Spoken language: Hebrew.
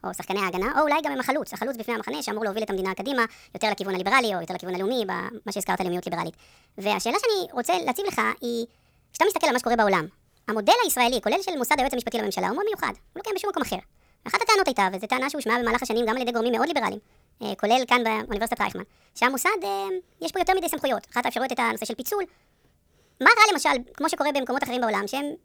או שחקני ההגנה, או אולי גם הם החלוץ, החלוץ בפני המחנה שאמור להוביל את המדינה קדימה, יותר לכיוון הליברלי, או יותר לכיוון הלאומי, במה שהזכרת, לאומיות ליברלית. והשאלה שאני רוצה להציב לך היא, כשאתה מסתכל על מה שקורה בעולם, המודל הישראלי, כולל של מוסד היועץ המשפטי לממשלה, הוא מאוד מיוחד. הוא לא קיים בשום מקום אחר. ואחת הטענות הייתה, וזו טענה שהושמעה במהלך השנים גם על ידי גורמים מאוד ליברליים, כולל כאן באוניברסיטת רייכמן, שהמוסד, יש פה יותר מדי סמכויות. אחת האפשרויות הייתה הנושא של פיצול. מה רע למשל, כמו שקורה במקומות אחרים בעולם, שהם...